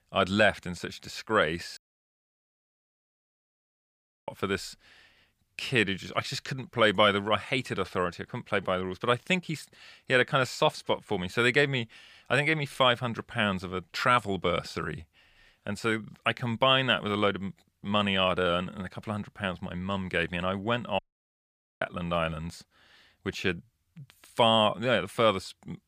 I'd left in such disgrace spot for this kid who just—I just couldn't play by the—I hated authority, I couldn't play by the rules, but I think he's, he had a kind of soft spot for me. So they gave me—I think—gave me 500 pounds of a travel bursary, and so I combined that with a load of. Money I'd earned and a couple of hundred pounds my mum gave me, and I went off Shetland Islands, which are far you know, the furthest